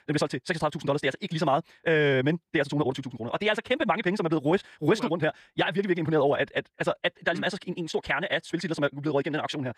Den blev solgt til 36.000 dollars, det er altså ikke lige så meget, øh, men det er altså 228.000 kroner. Og det er altså kæmpe mange penge, som er blevet ry- rystet uh-huh. rundt her. Jeg er virkelig, virkelig imponeret over, at, at, altså, at der ligesom mm. er så en, en stor kerne af spiltitler, som er blevet råd igennem den her auktion her.